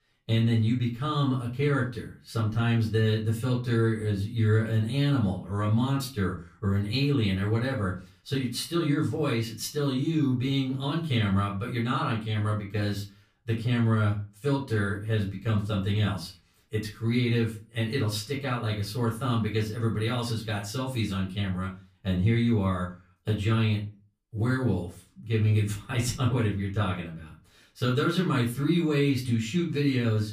and then you become a character. Sometimes the, the filter is you're an animal or a monster or an alien or whatever. So it's still your voice, it's still you being on camera, but you're not on camera because the camera filter has become something else. It's creative and it'll stick out like a sore thumb because everybody else has got selfies on camera. And here you are, a giant werewolf giving advice on whatever you're talking about. So, those are my three ways to shoot videos